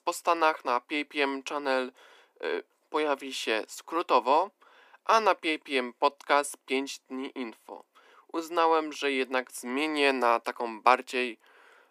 po stanach na PPM Channel pojawi się skrótowo, a na PPM Podcast 5 dni info. Uznałem, że jednak zmienię na taką bardziej